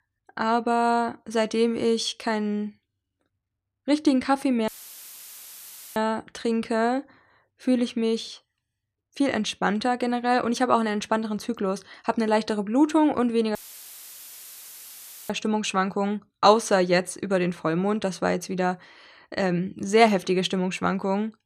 aber seitdem ich keinen richtigen Kaffee mehr trinke fühle ich mich viel entspannter generell und ich habe auch einen entspannteren Zyklus habe eine leichtere Blutung und weniger Stimmungsschwankungen außer jetzt über den Vollmond das war jetzt wieder ähm, sehr heftige Stimmungsschwankungen.